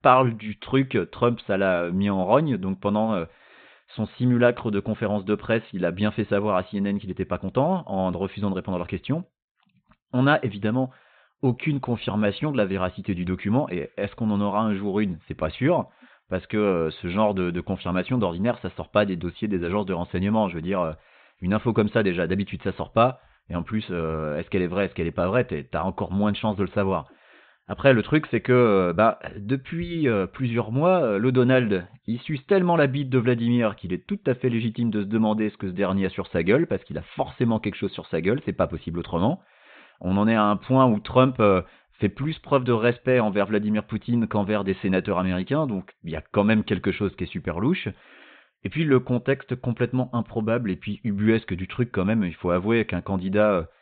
parle du truc Trump ça l'a mis en rogne donc pendant... Euh, son simulacre de conférence de presse, il a bien fait savoir à CNN qu'il n'était pas content en refusant de répondre à leurs questions. On n'a évidemment aucune confirmation de la véracité du document et est-ce qu'on en aura un jour une C'est pas sûr parce que ce genre de, de confirmation d'ordinaire, ça sort pas des dossiers des agences de renseignement. Je veux dire, une info comme ça, déjà, d'habitude, ça sort pas. Et en plus, est-ce qu'elle est vraie, est-ce qu'elle est pas vraie T'as encore moins de chances de le savoir. Après, le truc, c'est que, bah, depuis euh, plusieurs mois, euh, le Donald, il suce tellement la bite de Vladimir qu'il est tout à fait légitime de se demander ce que ce dernier a sur sa gueule, parce qu'il a forcément quelque chose sur sa gueule, c'est pas possible autrement. On en est à un point où Trump euh, fait plus preuve de respect envers Vladimir Poutine qu'envers des sénateurs américains, donc il y a quand même quelque chose qui est super louche. Et puis, le contexte complètement improbable et puis ubuesque du truc, quand même, il faut avouer qu'un candidat euh,